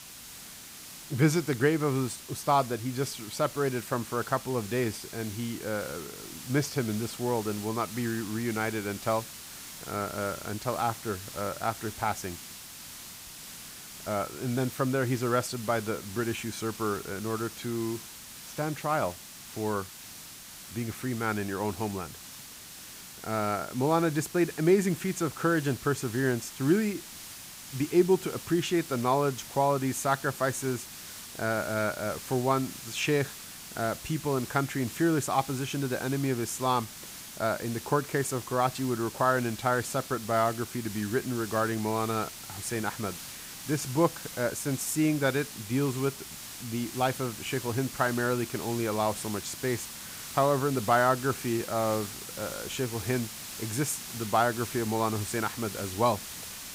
visit the grave of ustad that he just separated from for a couple of days, and he uh, missed him in this world and will not be re- reunited until, uh, until after, uh, after passing. Uh, and then from there, he's arrested by the british usurper in order to stand trial for being a free man in your own homeland. Uh, Mulana displayed amazing feats of courage and perseverance to really be able to appreciate the knowledge, qualities, sacrifices uh, uh, for one's sheikh, uh, people and country in fearless opposition to the enemy of Islam. Uh, in the court case of Karachi, would require an entire separate biography to be written regarding Moulana Hussein Ahmad. This book, uh, since seeing that it deals with the life of sheikh al-hind primarily can only allow so much space however in the biography of uh, sheikh al-hind exists the biography of Maulana hussain ahmed as well